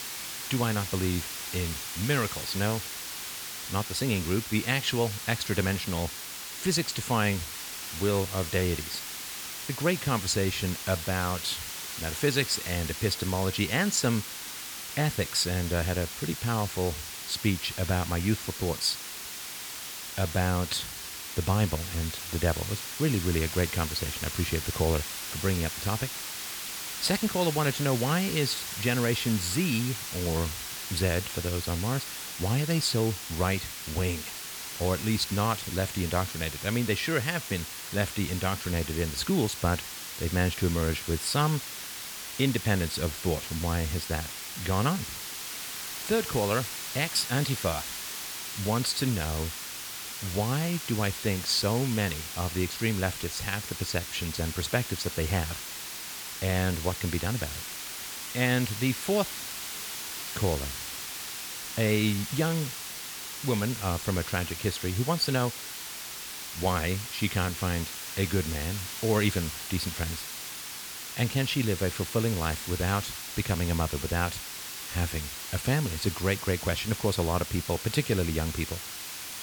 do I not believe in miracles. No, not the singing group, the actual extra dimensional physics defying will of deities. Had a great conversation about metaphysics and epistemology and some ethics, and I had a pretty powerful speech about my youthful thoughts about the Bible and the devil. It was really, really a great conversation. I appreciate the caller for bringing up the topic. Second caller wanted to know why is Generation Z or Zed for those on Mars. Why are they so right wing, or at least not lefty indoctrinated? I mean, they sure have been lefty indoctrinated in the schools, but they've managed to emerge with some independence of thought. Why has that gone on? Third caller, X Antifa, wants to know why do I think so many of the extreme leftists have the perceptions and perspectives that they have, and what can be done about it? And the fourth Caller, a young woman uh, from a tragic history who wants to know why she can't find a good man or even decent friends. And can she live a fulfilling life without becoming a mother, without having a family? It's a great, great question. Of course, a lot of people, particularly young people,